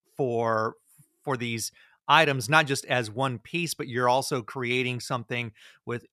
for for these items, not just as one piece, but you're also creating something with